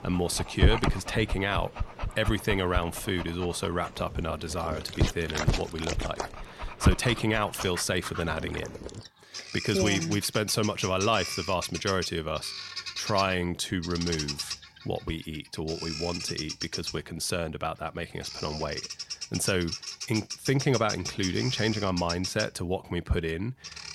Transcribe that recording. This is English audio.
and more secure because taking out everything around food is also wrapped up in our desire to be thin and what we look like so taking out feels safer than adding in because yeah. we we've spent so much of our life the vast majority of us trying to remove what we eat or what we want to eat because we're concerned about that making us put on weight and so in thinking about including changing our mindset to what can we put in